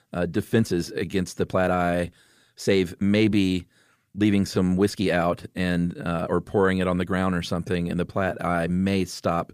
uh, defenses against the plat eye, save maybe leaving some whiskey out and uh, or pouring it on the ground or something, and the plat eye may stop